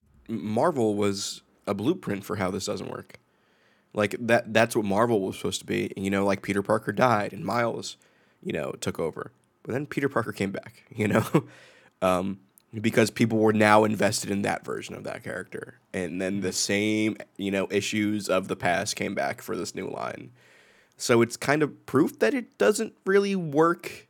Marvel was a blueprint for how this doesn't work. Like, that, that's what Marvel was supposed to be. And, you know, like Peter Parker died and Miles, you know, took over. But then Peter Parker came back, you know, um, because people were now invested in that version of that character. And then the same, you know, issues of the past came back for this new line. So it's kind of proof that it doesn't really work